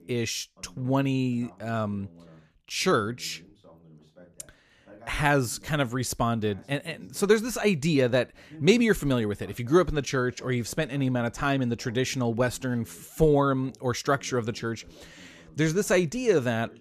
2000-ish 20 um, church, has kind of responded. And, and so there's this idea that maybe you're familiar with it. If you grew up in the church or you've spent any amount of time in the traditional Western form or structure of the church, there's this idea that